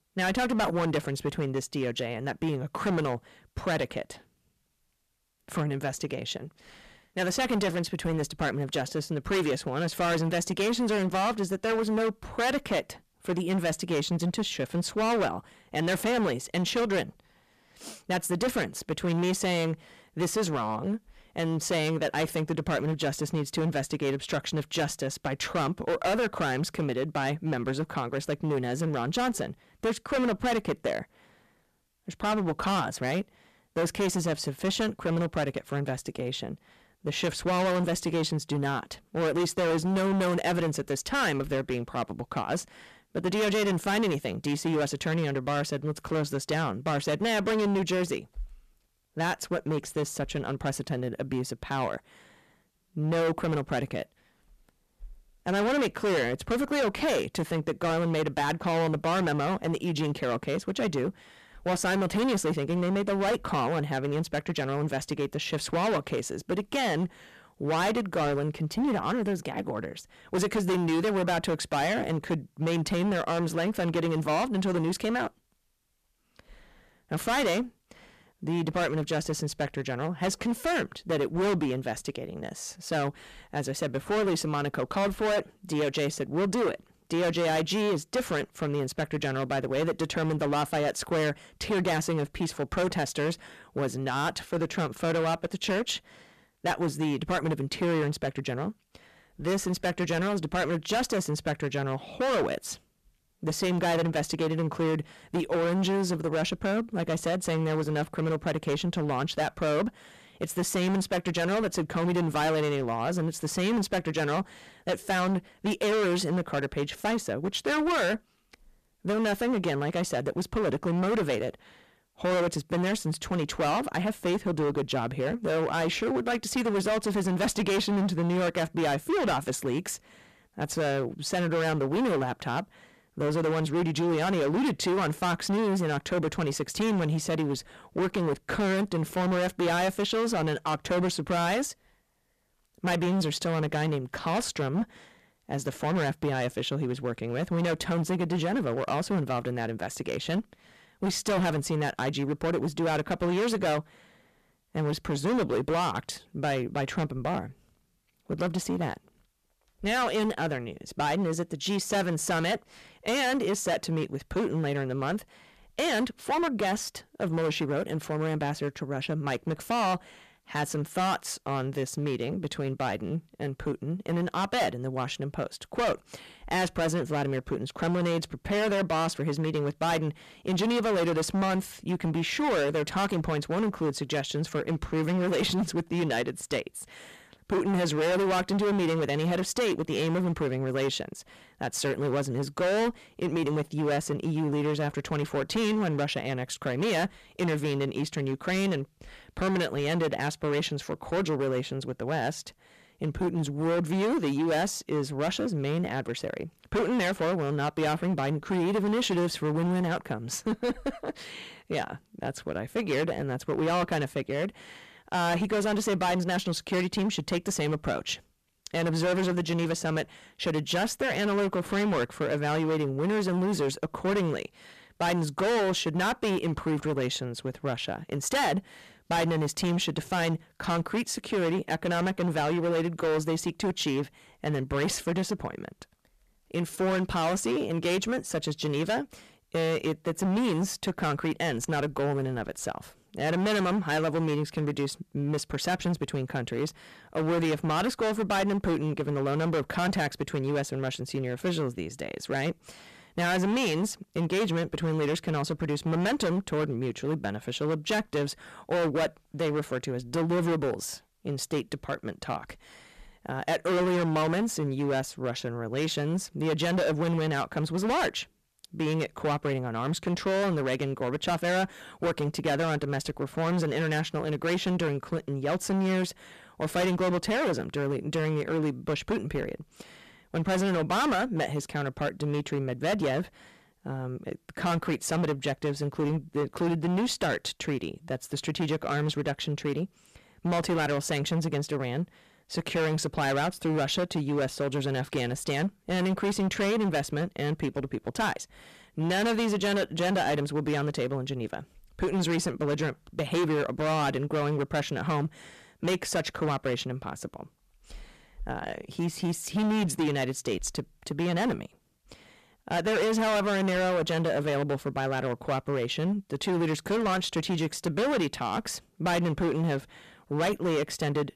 Now, I talked about one difference between this DOJ and that being a criminal predicate for an investigation. Now the second difference between this department of justice and the previous one as far as investigations are involved is that there was no predicate for the investigations into Schiff and Swalwell and their families and children. That's the difference between me saying this is wrong and saying that I think the department of justice needs to investigate obstruction of justice by Trump or other crimes committed by members of congress like Nunes and Ron Johnson. There's criminal predicate there. There's probable cause, right? Those cases have sufficient criminal predicate for investigation. The Schiff Swalwell investigations do not, or at least there is no known evidence at this time of there being probable cause. But the DOJ didn't find anything. DC U.S. Attorney under Barr said, let's close this down. Barr said, nah, bring in New Jersey. That's what makes this such an unprecedented abuse of power. No criminal predicate. And I want to make clear it's perfectly okay to think that Garland made a bad call on the Bar memo and the E. Jean Carroll case, which I do. While simultaneously thinking they made the right call on having the inspector general investigate the Schiff's Wawa cases. But again, why did Garland continue to honor those gag orders? Was it because they knew they were about to expire and could maintain their arm's length on getting involved until the news came out? Now, Friday, the Department of Justice inspector general has confirmed that it will be investigating this. So, as I said before, Lisa Monaco called for it. DOJ said, we'll do it. D O J I G is different from the Inspector General, by the way, that determined the Lafayette Square tear gassing of peaceful protesters was not for the Trump photo op at the church. That was the Department of Interior Inspector General. This Inspector General's Department of Justice Inspector General Horowitz, the same guy that investigated and cleared the oranges of the Russia probe, like I said, saying there was enough criminal predication to launch that probe. It's the same inspector general that said Comey didn't violate any laws. And it's the same inspector general that found the errors in the Carter Page FISA, which there were, though nothing, again, like I said, that was politically motivated. Horowitz has been there since 2012. I have faith he'll do a good job here, though I sure would like to see the results of his investigation into the New York FBI field office leaks. That's uh, centered around the Wiener laptop those are the ones rudy giuliani alluded to on fox news in october 2016 when he said he was working with current and former fbi officials on an october surprise. my beans are still on a guy named kalstrom as the former fbi official he was working with we know tone ziga de Genova were also involved in that investigation we still haven't seen that ig report it was due out a couple of years ago and was presumably blocked by, by trump and barr would love to see that now in other news biden is at the g7 summit and is set to meet with putin later in the month and former guest of Mueller, she wrote and former ambassador to russia mike mcfall had some thoughts on this meeting between biden and putin in an op-ed in the washington post quote as president vladimir putin's kremlin aides prepare their boss for his meeting with biden in geneva later this month you can be sure their talking points won't include suggestions for improving relations with the united states Putin has rarely walked into a meeting with any head of state with the aim of improving relations. That certainly wasn't his goal in meeting with U.S. and EU leaders after 2014, when Russia annexed Crimea, intervened in eastern Ukraine, and permanently ended aspirations for cordial relations with the West. In Putin's worldview, the U.S. is Russia's main adversary. Putin, therefore, will not be offering Biden creative initiatives for win win outcomes. yeah, that's what I figured, and that's what we all kind of figured. Uh, he goes on to say Biden's national security team should take the same approach. And observers of the Geneva summit should adjust their analytical framework for evaluating winners and losers accordingly. Biden's goal should not be improved relations with Russia. Instead, Biden and his team should define concrete security, economic, and value related goals they seek to achieve, and then brace for disappointment. In foreign policy engagement, such as Geneva, it, it's a means to concrete ends, not a goal in and of itself. At a minimum, high level meetings can reduce misperceptions between countries, a worthy, if modest, goal for Biden and Putin, given the low number of contacts between U.S. and Russian senior officials these days, right? Now, as a means, engagement between leaders can also produce momentum toward mutually beneficial objectives, or what they refer to as deliverables in State Department talk. Uh, at earlier moments in U.S. Russian relations, the agenda of win win outcomes was large. Being it cooperating on arms control in the Reagan-Gorbachev era, working together on domestic reforms and international integration during Clinton-Yeltsin years, or fighting global terrorism during the early Bush-Putin period, when President Obama met his counterpart Dmitry Medvedev, um, concrete summit objectives including included the New Start treaty, that's the Strategic Arms Reduction Treaty, multilateral sanctions against Iran. Securing supply routes through Russia to U.S. soldiers in Afghanistan, and increasing trade, investment, and people to people ties. None of these agenda-, agenda items will be on the table in Geneva. Putin's recent belligerent behavior abroad and growing repression at home make such cooperation impossible. Uh, he's, he's, he needs the United States to, to be an enemy. Uh, there is, however, a narrow agenda available for bilateral cooperation. The two leaders could launch strategic stability talks. Biden and Putin have rightly extended